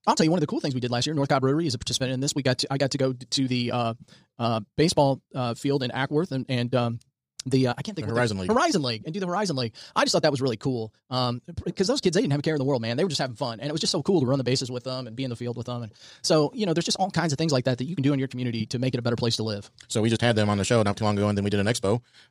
i'll tell you one of the cool things we did last year North Cobb Rotary is a participant in this we got to, i got to go to the uh uh, baseball uh, field in Ackworth and and um, the uh, I can't think the what Horizon League Horizon Lake and do the Horizon League I just thought that was really cool because um, those kids they didn't have a care in the world man they were just having fun and it was just so cool to run the bases with them and be in the field with them and so you know there's just all kinds of things like that that you can do in your community to make it a better place to live so we just had them on the show not too long ago and then we did an expo.